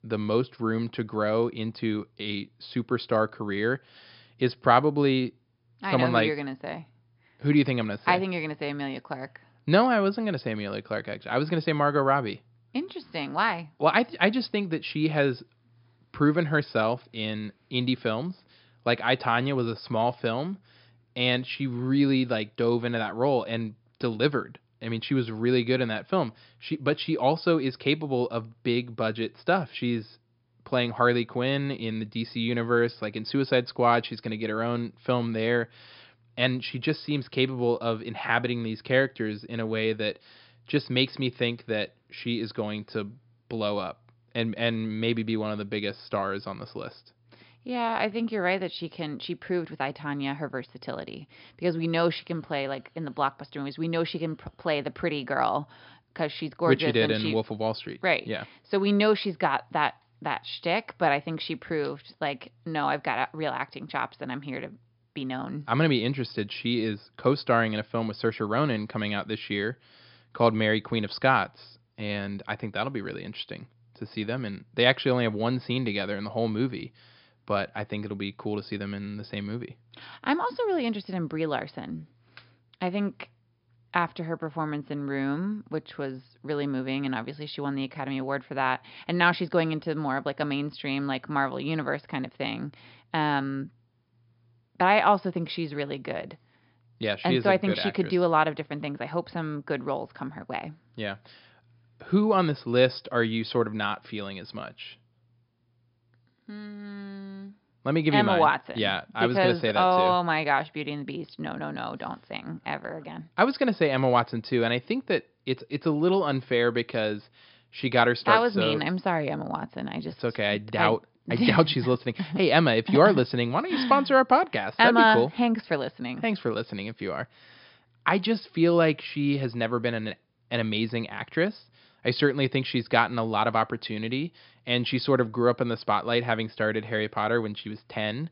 the most room to grow into a superstar career is probably I someone know like you're gonna say. Who do you think I'm gonna say? I think you're gonna say Amelia Clark. No, I wasn't gonna say Amelia Clark. Actually, I was gonna say Margot Robbie. Interesting. Why? Well, I th- I just think that she has proven herself in indie films. Like I, Tanya was a small film, and she really like dove into that role and delivered. I mean, she was really good in that film. She, but she also is capable of big budget stuff. She's playing Harley Quinn in the DC universe. Like in Suicide Squad, she's gonna get her own film there. And she just seems capable of inhabiting these characters in a way that just makes me think that she is going to blow up and and maybe be one of the biggest stars on this list. Yeah, I think you're right that she can. She proved with Itania her versatility because we know she can play like in the blockbuster movies. We know she can p- play the pretty girl because she's gorgeous. Which she did and in she, Wolf of Wall Street. Right. Yeah. So we know she's got that that shtick. But I think she proved like, no, I've got a real acting chops, and I'm here to. Be known. I'm going to be interested. She is co starring in a film with Sersha Ronan coming out this year called Mary Queen of Scots. And I think that'll be really interesting to see them. And they actually only have one scene together in the whole movie, but I think it'll be cool to see them in the same movie. I'm also really interested in Brie Larson. I think after her performance in Room, which was really moving, and obviously she won the Academy Award for that, and now she's going into more of like a mainstream, like Marvel Universe kind of thing. Um, but I also think she's really good. Yeah, she and is so a I good think actress. she could do a lot of different things. I hope some good roles come her way. Yeah. Who on this list are you sort of not feeling as much? Mm, Let me give Emma you Emma Watson. Yeah, because, I was going to say that oh, too. Oh my gosh, Beauty and the Beast! No, no, no! Don't sing ever again. I was going to say Emma Watson too, and I think that it's it's a little unfair because she got her start. I was so, mean. I'm sorry, Emma Watson. I just it's okay. I doubt. I'm, I doubt she's listening. Hey, Emma, if you are listening, why don't you sponsor our podcast? That'd Emma, be cool. Thanks for listening. Thanks for listening if you are. I just feel like she has never been an, an amazing actress. I certainly think she's gotten a lot of opportunity and she sort of grew up in the spotlight, having started Harry Potter when she was 10